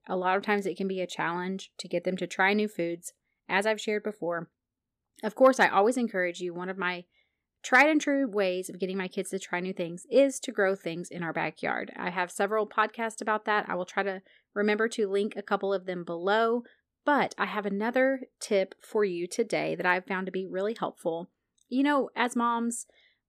A lot of times it can be a challenge to get them to try new foods, as I've shared before. Of course, I always encourage you, one of my Tried and true ways of getting my kids to try new things is to grow things in our backyard. I have several podcasts about that. I will try to remember to link a couple of them below. But I have another tip for you today that I've found to be really helpful. You know, as moms,